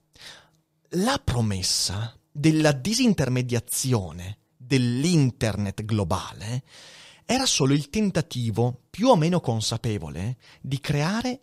la promessa della disintermediazione dell'internet globale era solo il tentativo più o meno consapevole di creare